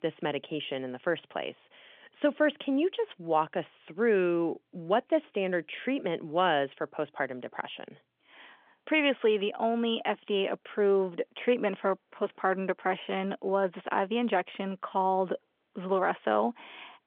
this medication in the first place. So, first, can you just walk us through what the standard treatment was for postpartum depression? Previously, the only FDA approved treatment for postpartum depression was this IV injection called Zloreso.